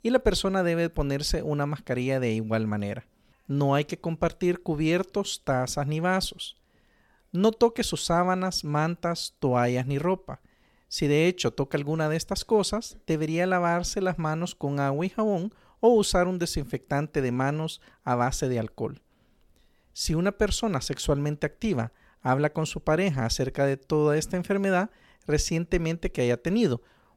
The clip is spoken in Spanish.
Y la persona debe ponerse una mascarilla de igual manera. No hay que compartir cubiertos, tazas ni vasos. No toque sus sábanas, mantas, toallas ni ropa. Si de hecho toca alguna de estas cosas, debería lavarse las manos con agua y jabón o usar un desinfectante de manos a base de alcohol. Si una persona sexualmente activa habla con su pareja acerca de toda esta enfermedad recientemente que haya tenido,